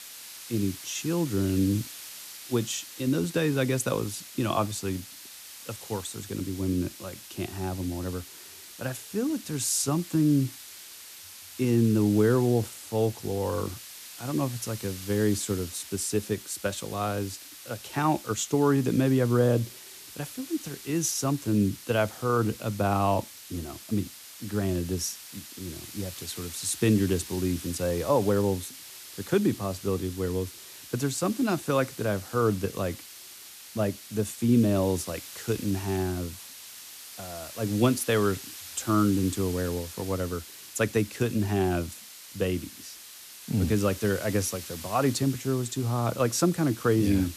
any children which in those days i guess that was you know obviously of course there's going to be women that like can't have them or whatever but i feel like there's something in the werewolf folklore i don't know if it's like a very sort of specific specialized account or story that maybe i've read but i feel like there is something that i've heard about you know i mean granted this you know you have to sort of suspend your disbelief and say oh werewolves there could be possibility of werewolves but there's something I feel like that I've heard that like like the females like couldn't have uh like once they were turned into a werewolf or whatever it's like they couldn't have babies mm. because like their i guess like their body temperature was too hot like some kind of crazy yeah.